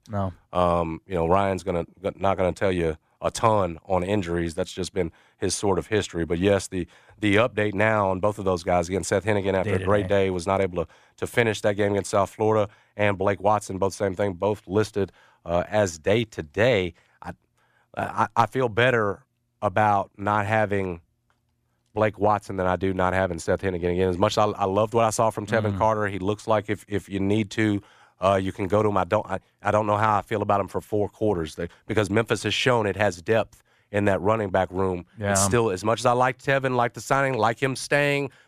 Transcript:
No. Um, you know, Ryan's going not going to tell you a ton on injuries. That's just been his sort of history. But yes, the the update now on both of those guys, again, Seth Hennigan, they after a great it, day was not able to, to finish that game against South Florida and Blake Watson both same thing, both listed uh, as day to day. I I feel better about not having Blake Watson that I do not have, in Seth Hennigan again. As much as I, I loved what I saw from Tevin mm. Carter, he looks like if, if you need to, uh, you can go to him. I don't, I, I don't know how I feel about him for four quarters, that, because Memphis has shown it has depth in that running back room. Yeah. And still, as much as I like Tevin, like the signing, like him staying